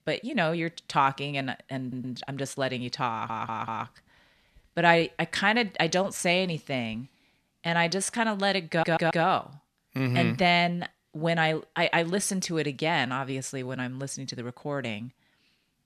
But you know, you're talking, and and I'm just letting you talk. But I I kind of I don't say anything, and I just kind of let it go, mm-hmm. and then when I, I i listen to it again obviously when i'm listening to the recording